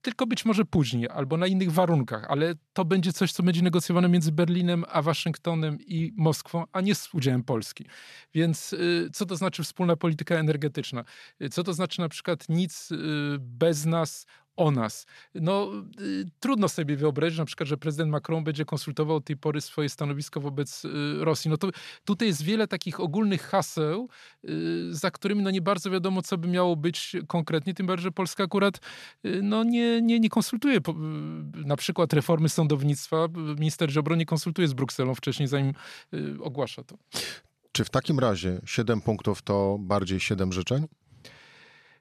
tylko być może później, albo na innych warunkach, ale to będzie coś, co będzie negocjowane między Berlinem, a Waszyngtonem i Moskwą, a nie z udziałem Polski. Więc co to znaczy wspólna polityka energetyczna? Co to znaczy na przykład nic bez nas o nas? No trudno sobie wyobrazić, że na przykład, że prezydent Macron będzie konsultował do tej pory swoje stanowisko wobec Rosji. No to tutaj jest wiele takich ogólnych haseł, za którymi no nie bardzo wiadomo, co by miało być konkretnie, tym bardziej, że Polska akurat no nie nie, nie, nie konsultuje. Na przykład reformy sądownictwa minister obroni konsultuje z Brukselą wcześniej, zanim ogłasza to. Czy w takim razie siedem punktów to bardziej siedem życzeń?